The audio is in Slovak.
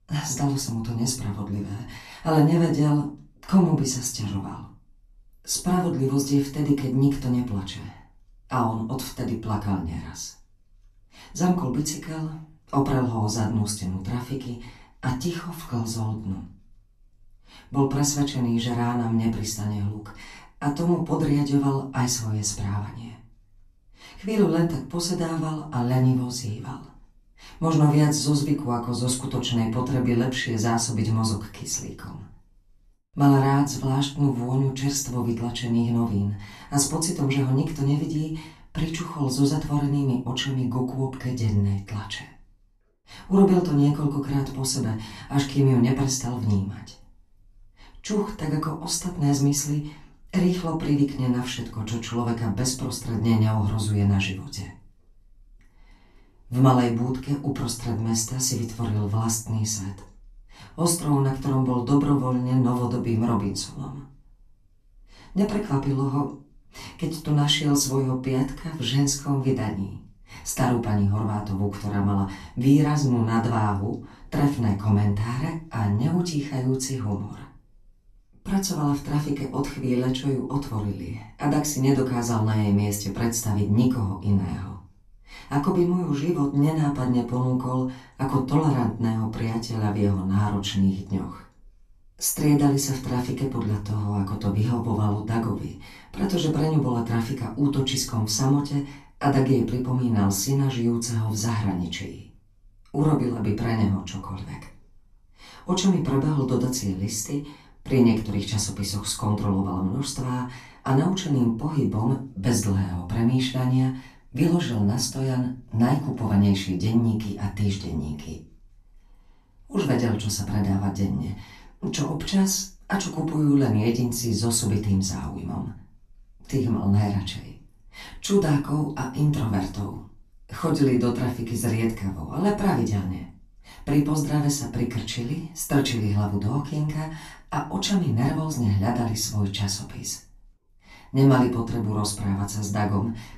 Zdalo sa mu to nespravodlivé, ale nevedel, komu by sa stiažoval. Spravodlivosť je vtedy, keď nikto neplače. A on odvtedy plakal neraz. Zamkol bicykel, oprel ho o zadnú stenu trafiky a ticho vklzol dnu. Bol presvedčený, že ránam nepristane hluk a tomu podriadoval aj svoje správanie. Chvíľu len tak posedával a lenivo zýval. Možno viac zo zvyku ako zo skutočnej potreby lepšie zásobiť mozog kyslíkom. Mal rád zvláštnu vôňu čerstvo vytlačených novín a s pocitom, že ho nikto nevidí, pričuchol so zatvorenými očami kôpke dennej tlače. Urobil to niekoľkokrát po sebe, až kým ju neprestal vnímať. Čuch, tak ako ostatné zmysly, rýchlo privykne na všetko, čo človeka bezprostredne neohrozuje na živote. V malej búdke uprostred mesta si vytvoril vlastný svet. Ostrov, na ktorom bol dobrovoľne novodobým Robinsonom. Neprekvapilo ho, keď tu našiel svojho piatka v ženskom vydaní. Starú pani Horvátovu, ktorá mala výraznú nadváhu, trefné komentáre a neutíchajúci humor pracovala v trafike od chvíle, čo ju otvorili, a tak si nedokázal na jej mieste predstaviť nikoho iného. Ako by môj život nenápadne ponúkol ako tolerantného priateľa v jeho náročných dňoch. Striedali sa v trafike podľa toho, ako to vyhovovalo Dagovi, pretože pre ňu bola trafika útočiskom v samote a Dag jej pripomínal syna žijúceho v zahraničí. Urobila by pre neho čokoľvek. Očami čo prebehol dodacie listy, pri niektorých časopisoch skontroloval množstvá a naučeným pohybom bez dlhého premýšľania vyložil na stojan najkupovanejšie denníky a týždenníky. Už vedel, čo sa predáva denne, čo občas a čo kupujú len jedinci s osobitým záujmom. Tých mal najračej. Čudákov a introvertov. Chodili do trafiky zriedkavo, ale pravidelne pri pozdrave sa prikrčili strčili hlavu do okienka a očami nervózne hľadali svoj časopis nemali potrebu rozprávať sa s dagom